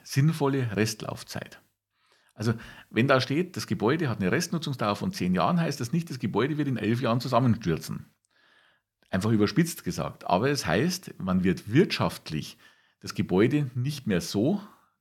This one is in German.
sinnvolle Restlaufzeit. Also, wenn da steht, das Gebäude hat eine Restnutzungsdauer von zehn Jahren, heißt das nicht, das Gebäude wird in elf Jahren zusammenstürzen. Einfach überspitzt gesagt. Aber es heißt, man wird wirtschaftlich das Gebäude nicht mehr so